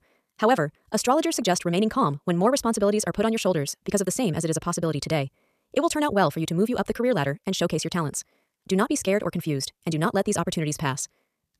However, astrologers suggest remaining calm when more responsibilities are put on your shoulders because of the same as it is a possibility today. It will turn out well for you to move you up the career ladder and showcase your talents. Do not be scared or confused, and do not let these opportunities pass.